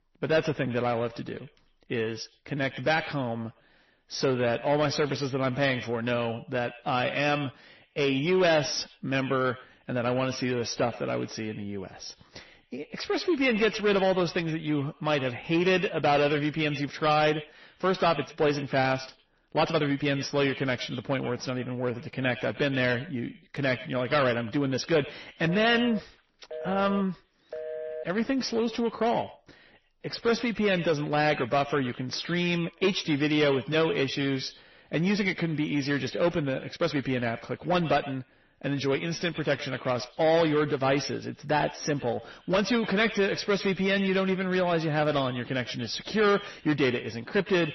But that's the thing that I love to do is connect back home so that all my services that I'm paying for know that I am a US member and that I want to see the stuff that I would see in the US. ExpressVPN gets rid of all those things that you might have hated about other VPNs you've tried. First off, it's blazing fast. Lots of other VPNs slow your connection to the point where it's not even worth it to connect. I've been there. You connect and you're like, all right, I'm doing this good. And then um, everything slows to a crawl. ExpressVPN doesn't lag or buffer. You can stream HD video with no issues. And using it couldn't be easier. Just open the ExpressVPN app, click one button. And enjoy instant protection across all your devices it's that simple once you connect to expressvpn you don't even realize you have it on your connection is secure your data is encrypted